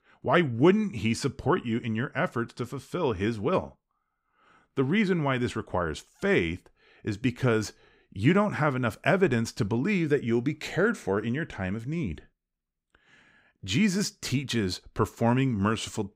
Why wouldn't he support you in your efforts to fulfill his will? The reason why this requires faith is because you don't have enough evidence to believe that you'll be cared for in your time of need. Jesus teaches performing merciful